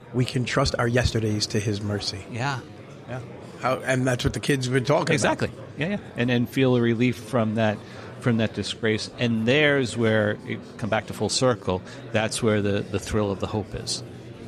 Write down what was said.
we can trust our yesterdays to His mercy. Yeah, yeah. How, and that's what the kids were talking exactly. about. Exactly. Yeah, yeah. And and feel a relief from that from that disgrace. And there's where it come back to full circle. That's where the the thrill of the hope is.